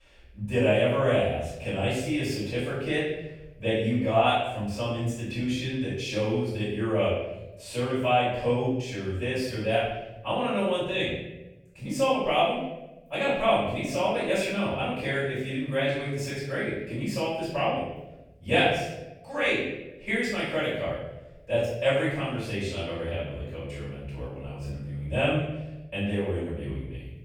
did I ever ask, Can I see a certificate that you got from some institution that shows that you're a certified coach or this or that? I want to know one thing Can you solve a problem? I got a problem. Can you solve it? Yes or no? I don't care if you didn't graduate the sixth grade. Can you solve this problem? Yes. Great. Here's my credit card. That's every conversation I've ever had with a coach or a mentor when I was interviewing them and they were interviewing me.